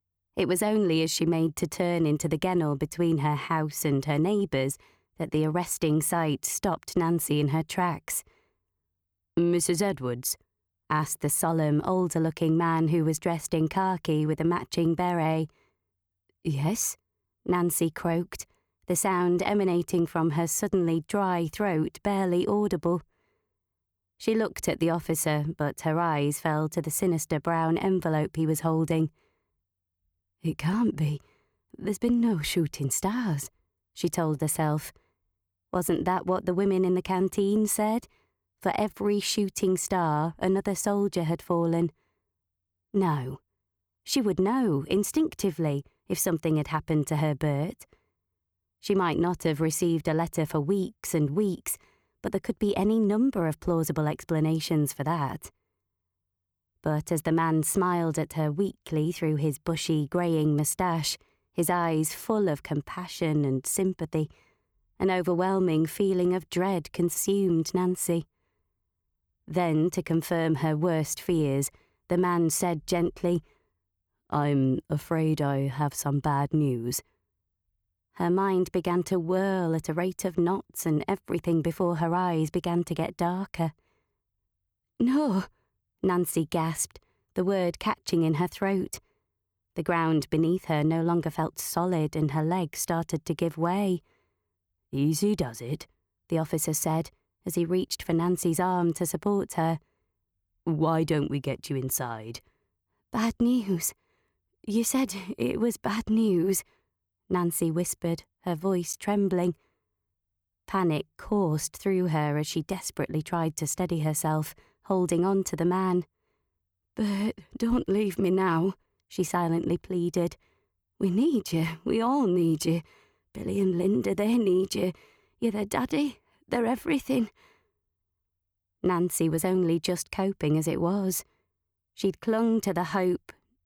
It was only as she made to turn into the kennel between her house and her neighbours that the arresting sight stopped nancy in her tracks. "mrs. edwards?" asked the solemn, older looking man who was dressed in khaki with a matching beret. "yes," nancy croaked, the sound emanating from her suddenly dry throat barely audible. she looked at the officer, but her eyes fell to the sinister brown envelope he was holding. "it can't be. there's been no shooting stars," she told herself. Wasn't that what the women in the canteen said? For every shooting star, another soldier had fallen. No. She would know, instinctively, if something had happened to her Bert. She might not have received a letter for weeks and weeks, but there could be any number of plausible explanations for that. But as the man smiled at her weakly through his bushy, greying moustache, his eyes full of compassion and sympathy, an overwhelming feeling of dread consumed Nancy. Then to confirm her worst fears, the man said gently, "I'm afraid I have some bad news." Her mind began to whirl at a rate of knots and everything before her eyes began to get darker. "No!" Nancy gasped, the word catching in her throat. The ground beneath her no longer felt solid and her legs started to give way. Easy, does it? the officer said, as he reached for Nancy's arm to support her. Why don't we get you inside? Bad news. You said it was bad news, Nancy whispered, her voice trembling. Panic coursed through her as she desperately tried to steady herself, holding on to the man. But don't leave me now, she silently pleaded. We need you, we all need you. Billy and Linda, they need you. You're their daddy. They're everything. Nancy was only just coping as it was. She'd clung to the hope.